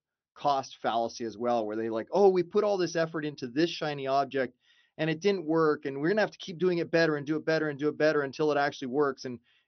cost fallacy as well where they like oh we put all this effort into this shiny object and it didn't work and we're going to have to keep doing it better and do it better and do it better until it actually works and